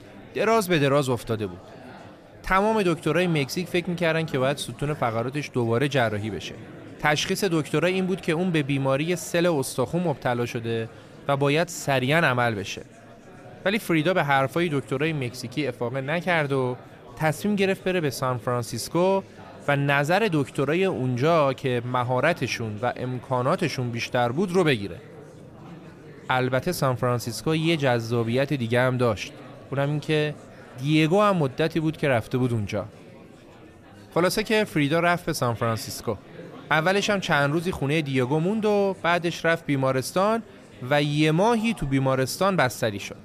دراز به دراز افتاده بود تمام دکترهای مکزیک فکر میکردن که باید ستون فقراتش دوباره جراحی بشه تشخیص دکترها این بود که اون به بیماری سل استخون مبتلا شده و باید سریعا عمل بشه ولی فریدا به حرفهای دکترای مکزیکی افاقه نکرد و تصمیم گرفت بره به سان فرانسیسکو و نظر دکترای اونجا که مهارتشون و امکاناتشون بیشتر بود رو بگیره. البته سان فرانسیسکو یه جذابیت دیگه هم داشت. اونم این که دیگو هم مدتی بود که رفته بود اونجا. خلاصه که فریدا رفت به سان فرانسیسکو. اولش هم چند روزی خونه دیگو موند و بعدش رفت بیمارستان و یه ماهی تو بیمارستان بستری شد.